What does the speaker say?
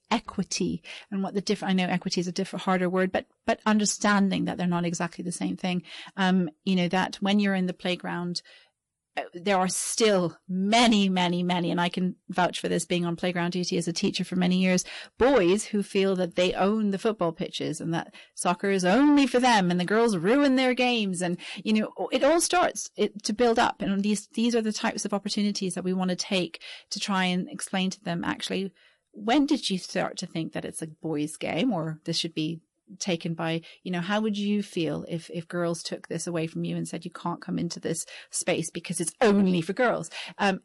equity and what the different i know equity is a different harder word but but understanding that they're not exactly the same thing um you know that when you're in the playground there are still many many many and i can vouch for this being on playground duty as a teacher for many years boys who feel that they own the football pitches and that soccer is only for them and the girls ruin their games and you know it all starts to build up and these these are the types of opportunities that we want to take to try and explain to them actually when did you start to think that it's a boys game or this should be Taken by, you know, how would you feel if if girls took this away from you and said you can't come into this space because it's only for girls? Um,